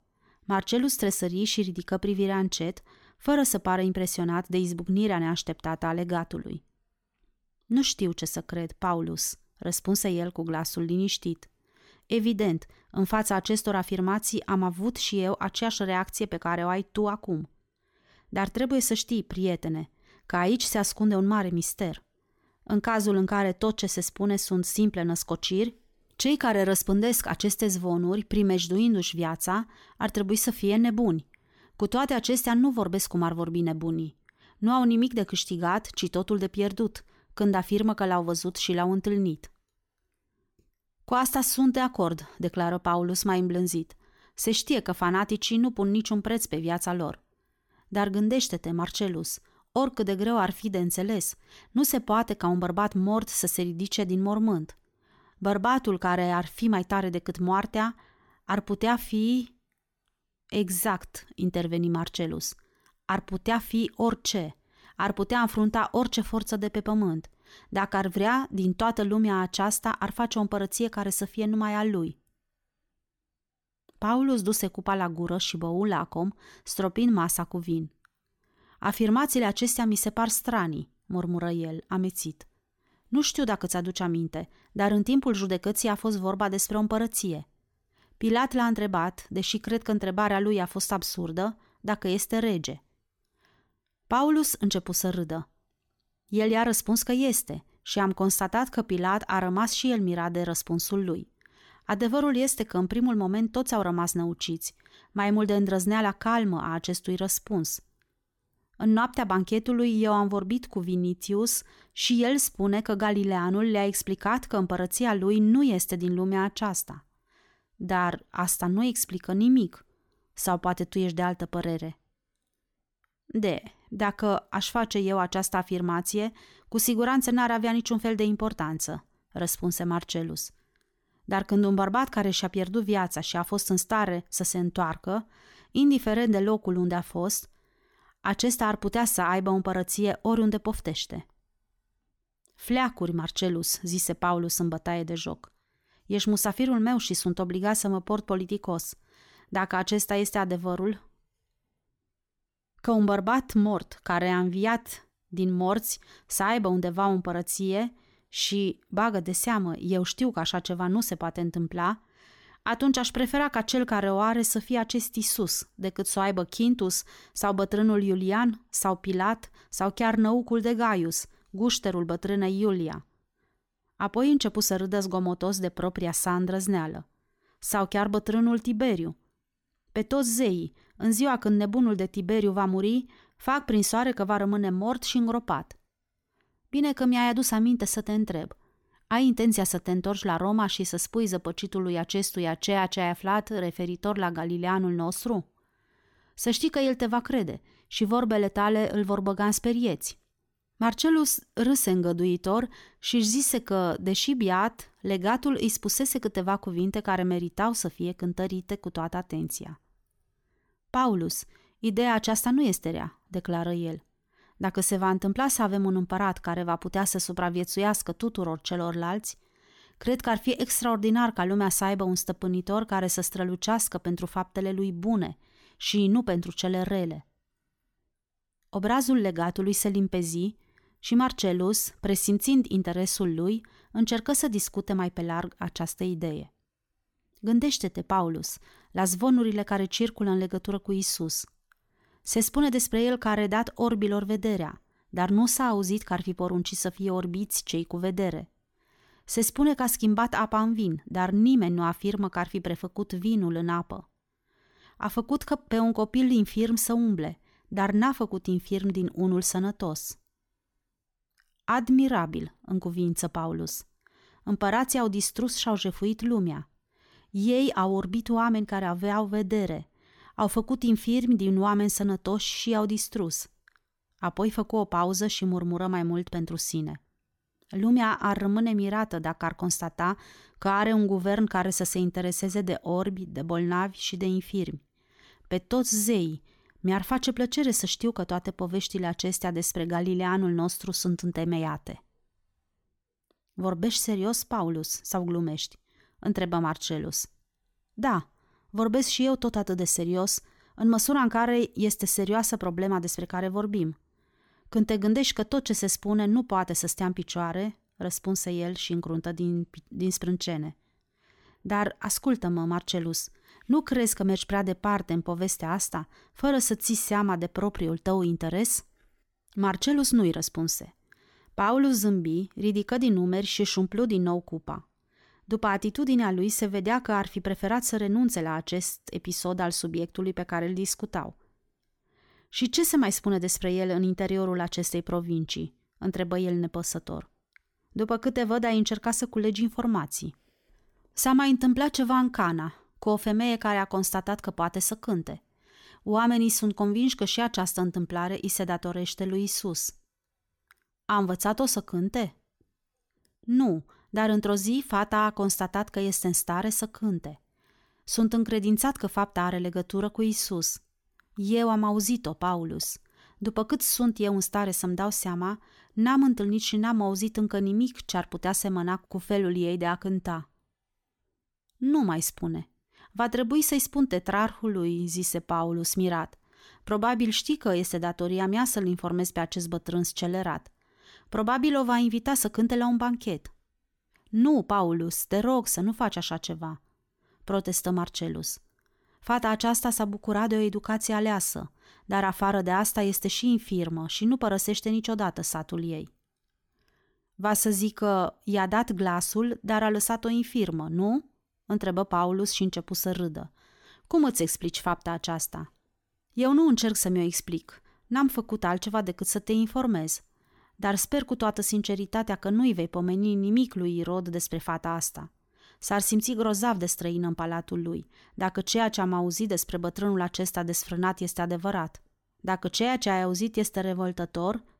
Marcelus tresări și ridică privirea încet, fără să pară impresionat de izbucnirea neașteptată a legatului. Nu știu ce să cred, Paulus, răspunse el cu glasul liniștit. Evident, în fața acestor afirmații am avut și eu aceeași reacție pe care o ai tu acum. Dar trebuie să știi, prietene, că aici se ascunde un mare mister. În cazul în care tot ce se spune sunt simple născociri, cei care răspândesc aceste zvonuri, primejduindu-și viața, ar trebui să fie nebuni. Cu toate acestea, nu vorbesc cum ar vorbi nebunii. Nu au nimic de câștigat, ci totul de pierdut, când afirmă că l-au văzut și l-au întâlnit. Cu asta sunt de acord, declară Paulus mai îmblânzit. Se știe că fanaticii nu pun niciun preț pe viața lor. Dar gândește-te, Marcelus, oricât de greu ar fi de înțeles, nu se poate ca un bărbat mort să se ridice din mormânt. Bărbatul care ar fi mai tare decât moartea, ar putea fi. Exact, interveni Marcelus, ar putea fi orice, ar putea înfrunta orice forță de pe pământ. Dacă ar vrea, din toată lumea aceasta ar face o împărăție care să fie numai a lui. Paulus duse cupa la gură și bău lacom, stropind masa cu vin. Afirmațiile acestea mi se par stranii, murmură el, amețit. Nu știu dacă ți-aduce aminte, dar în timpul judecății a fost vorba despre o împărăție. Pilat l-a întrebat, deși cred că întrebarea lui a fost absurdă, dacă este rege. Paulus început să râdă. El i-a răspuns că este și am constatat că Pilat a rămas și el mirat de răspunsul lui. Adevărul este că în primul moment toți au rămas năuciți, mai mult de îndrăzneala calmă a acestui răspuns. În noaptea banchetului eu am vorbit cu Vinitius și el spune că Galileanul le-a explicat că împărăția lui nu este din lumea aceasta. Dar asta nu explică nimic. Sau poate tu ești de altă părere. De, dacă aș face eu această afirmație, cu siguranță n-ar avea niciun fel de importanță, răspunse Marcelus. Dar când un bărbat care și-a pierdut viața și a fost în stare să se întoarcă, indiferent de locul unde a fost, acesta ar putea să aibă o împărăție oriunde poftește. Fleacuri, Marcelus, zise Paulus în bătaie de joc. Ești musafirul meu și sunt obligat să mă port politicos. Dacă acesta este adevărul, că un bărbat mort care a înviat din morți să aibă undeva o împărăție și bagă de seamă, eu știu că așa ceva nu se poate întâmpla, atunci aș prefera ca cel care o are să fie acest Isus, decât să o aibă Quintus sau bătrânul Iulian sau Pilat sau chiar năucul de Gaius, gușterul bătrână Iulia. Apoi începu să râdă zgomotos de propria sa îndrăzneală. Sau chiar bătrânul Tiberiu, pe toți zeii, în ziua când nebunul de Tiberiu va muri, fac prin soare că va rămâne mort și îngropat. Bine că mi-ai adus aminte să te întreb. Ai intenția să te întorci la Roma și să spui zăpăcitului acestuia ceea ce ai aflat referitor la Galileanul nostru? Să știi că el te va crede și vorbele tale îl vor băga în sperieți. Marcelus râse îngăduitor și își zise că, deși biat, legatul îi spusese câteva cuvinte care meritau să fie cântărite cu toată atenția. Paulus, ideea aceasta nu este rea, declară el. Dacă se va întâmpla să avem un împărat care va putea să supraviețuiască tuturor celorlalți, cred că ar fi extraordinar ca lumea să aibă un stăpânitor care să strălucească pentru faptele lui bune și nu pentru cele rele. Obrazul legatului se limpezi și Marcelus, presimțind interesul lui, încercă să discute mai pe larg această idee. Gândește-te, Paulus, la zvonurile care circulă în legătură cu Isus. Se spune despre el că a redat orbilor vederea, dar nu s-a auzit că ar fi poruncit să fie orbiți cei cu vedere. Se spune că a schimbat apa în vin, dar nimeni nu afirmă că ar fi prefăcut vinul în apă. A făcut că pe un copil infirm să umble, dar n-a făcut infirm din unul sănătos. Admirabil, în cuvință Paulus. Împărații au distrus și au jefuit lumea, ei au orbit oameni care aveau vedere, au făcut infirmi din oameni sănătoși și i-au distrus. Apoi făcu o pauză și murmură mai mult pentru sine. Lumea ar rămâne mirată dacă ar constata că are un guvern care să se intereseze de orbi, de bolnavi și de infirmi. Pe toți zei, mi-ar face plăcere să știu că toate poveștile acestea despre Galileanul nostru sunt întemeiate. Vorbești serios, Paulus, sau glumești? întrebă Marcelus. Da, vorbesc și eu tot atât de serios, în măsura în care este serioasă problema despre care vorbim. Când te gândești că tot ce se spune nu poate să stea în picioare, răspunse el și încruntă din, din sprâncene. Dar ascultă-mă, Marcelus, nu crezi că mergi prea departe în povestea asta, fără să ții seama de propriul tău interes? Marcelus nu-i răspunse. Paulus zâmbi, ridică din numeri și își umplu din nou cupa. După atitudinea lui, se vedea că ar fi preferat să renunțe la acest episod al subiectului pe care îl discutau. Și ce se mai spune despre el în interiorul acestei provincii? întrebă el nepăsător. După câte văd, ai încercat să culegi informații. S-a mai întâmplat ceva în Cana, cu o femeie care a constatat că poate să cânte. Oamenii sunt convinși că și această întâmplare îi se datorește lui Isus. A învățat-o să cânte? Nu dar într-o zi fata a constatat că este în stare să cânte. Sunt încredințat că fapta are legătură cu Isus. Eu am auzit-o, Paulus. După cât sunt eu în stare să-mi dau seama, n-am întâlnit și n-am auzit încă nimic ce ar putea semăna cu felul ei de a cânta. Nu mai spune. Va trebui să-i spun tetrarhului, zise Paulus mirat. Probabil știi că este datoria mea să-l informez pe acest bătrân celerat. Probabil o va invita să cânte la un banchet. Nu, Paulus, te rog să nu faci așa ceva!" protestă Marcelus. Fata aceasta s-a bucurat de o educație aleasă, dar afară de asta este și infirmă și nu părăsește niciodată satul ei. Va să zic că i-a dat glasul, dar a lăsat-o infirmă, în nu? Întrebă Paulus și început să râdă. Cum îți explici fapta aceasta? Eu nu încerc să-mi o explic. N-am făcut altceva decât să te informez dar sper cu toată sinceritatea că nu-i vei pomeni nimic lui Irod despre fata asta. S-ar simți grozav de străină în palatul lui, dacă ceea ce am auzit despre bătrânul acesta desfrânat este adevărat. Dacă ceea ce ai auzit este revoltător,